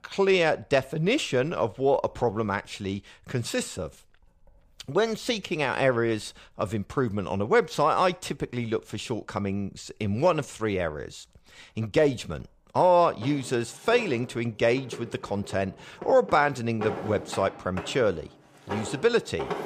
clear definition of what a problem actually consists of. When seeking out areas of improvement on a website, I typically look for shortcomings in one of three areas. Engagement. Are users failing to engage with the content or abandoning the website prematurely? Usability.